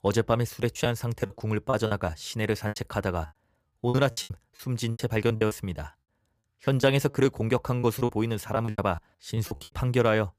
어젯밤에 술에 취한 상태로 궁을 빠져나가 시내를 산책하다가 오늘 아침 숨진 채 발견되었습니다. 현장에서 그를 공격한 것으로 보이는 사람을 잡아 신속히 판결하여